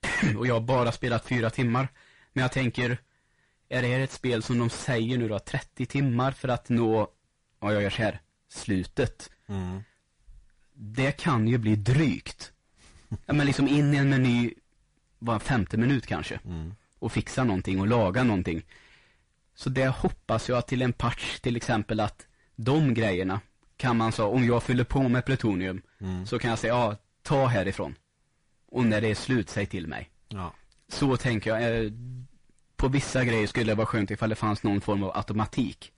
och jag har bara spelat fyra timmar. Men jag tänker, är det här ett spel som de säger nu då, 30 timmar för att nå, ja, jag gör så här, slutet. Mm. Det kan ju bli drygt. ja, men liksom in i en meny, var en femte minut kanske. Mm. Och fixa någonting och laga någonting. Så det hoppas jag till en patch till exempel att de grejerna, kan man så, om jag fyller på med plutonium, mm. så kan jag säga, ja, ta härifrån. Och när det är slut, sig till mig. Ja. Så tänker jag. Eh, på vissa grejer skulle det vara skönt ifall det fanns någon form av automatik.